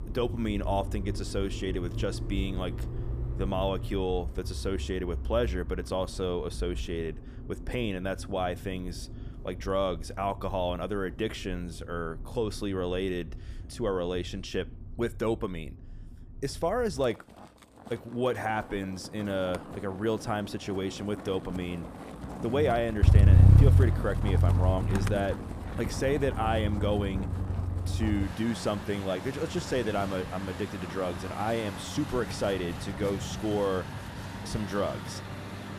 dopamine often gets associated with just being like the molecule that's associated with pleasure, but it's also associated with pain. And that's why things like drugs, alcohol and other addictions are closely related to our relationship with dopamine. As far as like like what happens in a like a real-time situation with dopamine, the way I understand it and feel free to correct me if I'm wrong is that like say that I am going to do something like let's just say that I'm a, I'm addicted to drugs and I am super excited to go score some drugs.